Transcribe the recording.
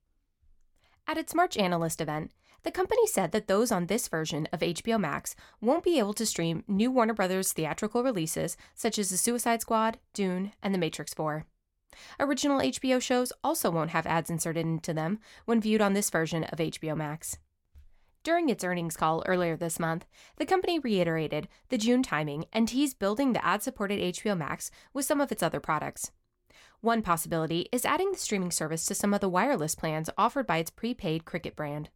At its March analyst event, the company said that those on this version of HBO Max won't be able to stream new Warner Brothers theatrical releases such as The Suicide Squad, Dune, and The Matrix Four. Original HBO shows also won't have ads inserted into them when viewed on this version of HBO Max during its earnings call earlier this month the company reiterated the june timing and teased building the ad-supported hbo max with some of its other products one possibility is adding the streaming service to some of the wireless plans offered by its prepaid cricket brand